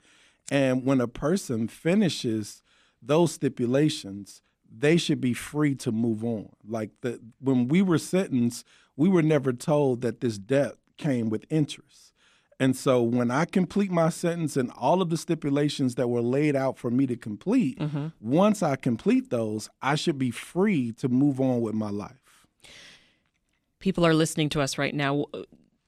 And when a person finishes those stipulations, they should be free to move on. Like the, when we were sentenced, we were never told that this debt came with interest. And so when I complete my sentence and all of the stipulations that were laid out for me to complete, mm-hmm. once I complete those, I should be free to move on with my life. People are listening to us right now